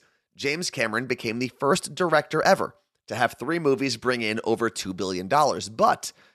James Cameron became the first director ever to have three movies bring in over $2 billion. But.